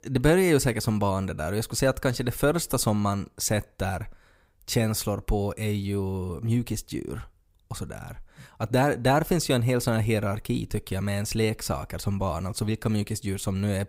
det börjar ju säkert som barn det där och jag skulle säga att kanske det första som man sätter känslor på är ju mjukisdjur och sådär. Att där, där finns ju en hel sån här hierarki tycker jag med ens leksaker som barn. Alltså vilka mjukisdjur som nu är